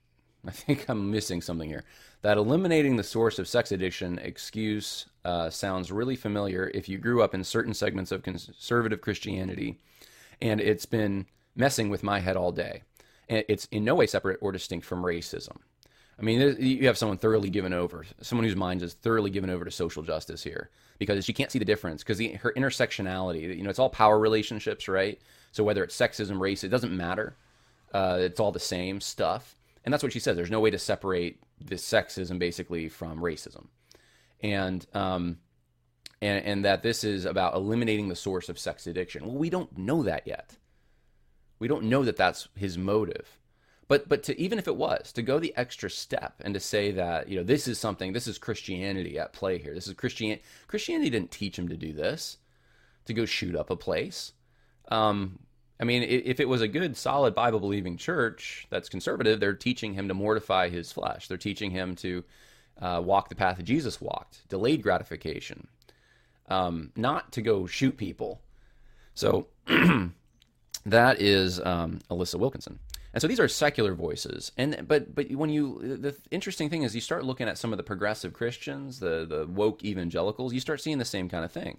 I think I'm missing something here. That eliminating the source of sex addiction excuse uh, sounds really familiar if you grew up in certain segments of conservative Christianity and it's been messing with my head all day. It's in no way separate or distinct from racism. I mean, you have someone thoroughly given over, someone whose mind is thoroughly given over to social justice here. Because she can't see the difference because he, her intersectionality, you know, it's all power relationships, right? So whether it's sexism, race, it doesn't matter. Uh, it's all the same stuff. And that's what she says. There's no way to separate the sexism basically from racism. And, um, and, and that this is about eliminating the source of sex addiction. Well, we don't know that yet, we don't know that that's his motive. But but to even if it was, to go the extra step and to say that, you know, this is something, this is Christianity at play here. This is Christian, Christianity didn't teach him to do this, to go shoot up a place. Um, I mean, if it was a good, solid, Bible believing church that's conservative, they're teaching him to mortify his flesh. They're teaching him to uh, walk the path that Jesus walked, delayed gratification. Um, not to go shoot people. So that is um, Alyssa Wilkinson and so these are secular voices and but but when you the, the interesting thing is you start looking at some of the progressive christians the, the woke evangelicals you start seeing the same kind of thing